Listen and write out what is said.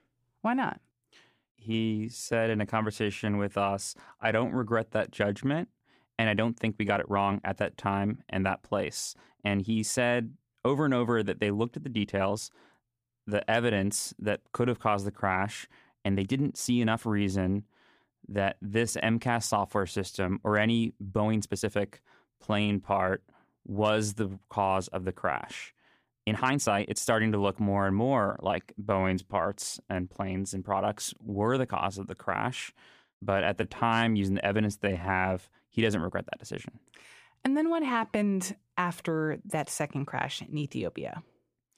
why not he said in a conversation with us I don't regret that judgment and I don't think we got it wrong at that time and that place and he said over and over, that they looked at the details, the evidence that could have caused the crash, and they didn't see enough reason that this MCAS software system or any Boeing specific plane part was the cause of the crash. In hindsight, it's starting to look more and more like Boeing's parts and planes and products were the cause of the crash, but at the time, using the evidence they have, he doesn't regret that decision. And then what happened after that second crash in Ethiopia?